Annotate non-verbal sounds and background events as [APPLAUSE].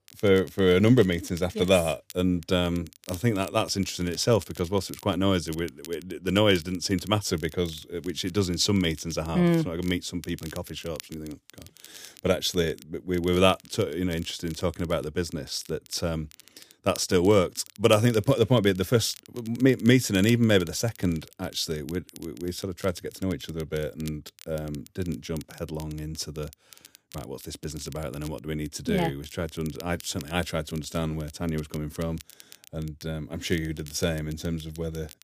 For, for a number of meetings after [LAUGHS] yes. that. And um, I think that that's interesting in itself because whilst it was quite noisy, we, we, the noise didn't seem to matter because, which it does in some meetings, I have. Mm. So I can meet some people in coffee shops and you think, oh God. But actually, we, we were that t- you know, interested in talking about the business that um, that still worked. But I think the, po- the point be the first meeting and even maybe the second actually, we, we, we sort of tried to get to know each other a bit and um, didn't jump headlong into the. Right, what's this business about then, and what do we need to do? Yeah. We tried to, I certainly, I tried to understand where Tanya was coming from, and um, I'm sure you did the same in terms of whether